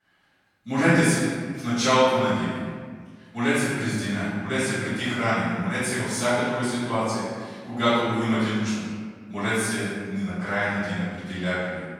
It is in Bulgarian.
Молете се в началото на деня. Молете се през деня. Молете се преди хранене. Молете се във всяка друга ситуация, когато имате нужда. Молете се ни на края на деня, преди лягане.